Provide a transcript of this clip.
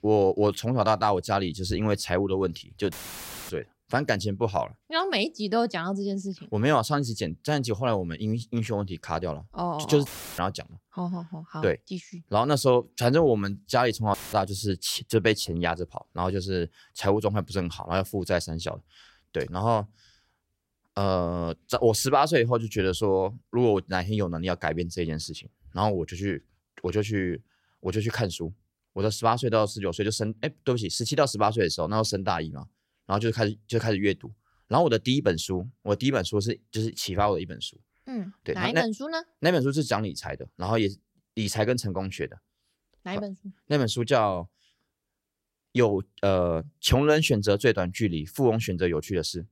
我我从小到大，我家里就是因为财务的问题就碎反正感情不好了。然后每一集都有讲到这件事情。我没有啊，上一集讲，上一集后来我们英英雄问题卡掉了。哦、oh, oh, oh.。就是本来要讲的。好好好。好。对，继续。然后那时候，反正我们家里从小大,大就是钱就被钱压着跑，然后就是财务状况不是很好，然后要负债三小。对，然后呃，在我十八岁以后就觉得说，如果我哪天有能力要改变这件事情，然后我就去，我就去，我就去看书。我的十八岁到十九岁就升，哎，对不起，十七到十八岁的时候，那要升大一嘛。然后就开始，就开始阅读。然后我的第一本书，我第一本书是就是启发我的一本书。嗯，对哪，哪一本书呢？那本书是讲理财的，然后也是理财跟成功学的。哪一本书？啊、那本书叫《有呃穷人选择最短距离，富翁选择有趣的事